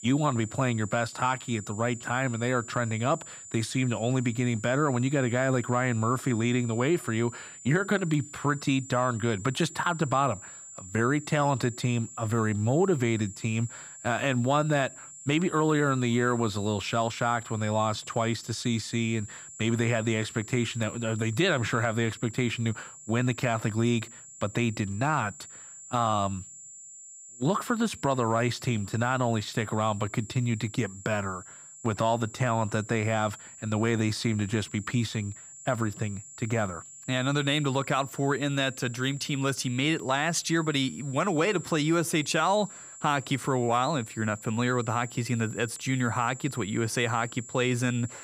You want to be playing your best hockey at the right time, and they are trending up. They seem to only be getting better. And when you got a guy like Ryan Murphy leading the way for you, you're going to be pretty darn good. But just top to bottom, a very talented team, a very motivated team, uh, and one that maybe earlier in the year was a little shell shocked when they lost twice to CC. And maybe they had the expectation that or they did, I'm sure, have the expectation to win the Catholic League, but they did not. Um, look for this Brother Rice team to not only stick around, but continue to get better with all the talent that they have and the way they seem to just be piecing everything together. And yeah, another name to look out for in that uh, dream team list. He made it last year, but he went away to play USHL hockey for a while. If you're not familiar with the hockey scene, that's junior hockey. It's what USA Hockey plays in,